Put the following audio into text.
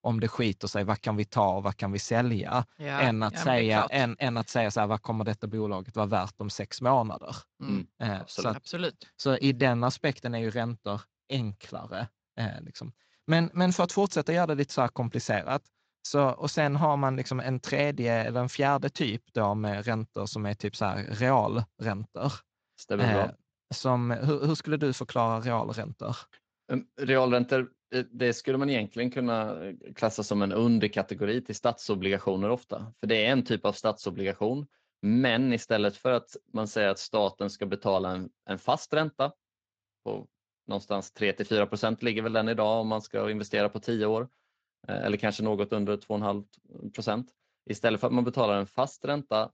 Om det skiter sig, vad kan vi ta och vad kan vi sälja? Ja, Än att ja, säga, en, en att säga så här, vad kommer detta bolaget vara värt om sex månader? Mm. Äh, så, att, Absolut. så i den aspekten är ju räntor enklare. Äh, liksom. men, men för att fortsätta göra det lite så här komplicerat, så, och sen har man liksom en tredje eller en fjärde typ då med räntor som är typ så här realräntor. Eh, som, hur, hur skulle du förklara realräntor? Realräntor, det skulle man egentligen kunna klassa som en underkategori till statsobligationer ofta. För det är en typ av statsobligation. Men istället för att man säger att staten ska betala en, en fast ränta, på någonstans 3-4 procent ligger väl den idag om man ska investera på tio år. Eller kanske något under 2,5 procent. Istället för att man betalar en fast ränta